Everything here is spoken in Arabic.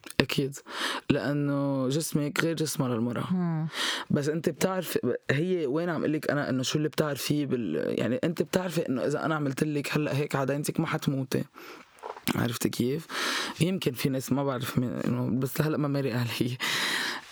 اكيد لانه جسمك غير جسمها للمراه بس انت بتعرف هي وين عم اقول انا انه شو اللي بتعرفيه بال... يعني انت بتعرفي انه اذا انا عملت لك هلا هيك عدينتك ما حتموتي عرفتي كيف؟ يمكن في ناس ما بعرف انه بس لهلا ما مارق علي